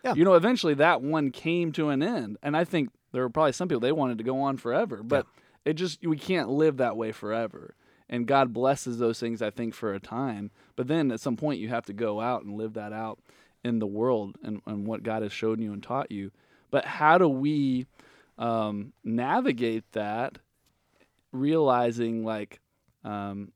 you know eventually that one came to an end and i think there were probably some people they wanted to go on forever but yeah. it just we can't live that way forever and god blesses those things i think for a time but then at some point you have to go out and live that out in the world and, and what god has shown you and taught you but how do we um, navigate that realizing like um,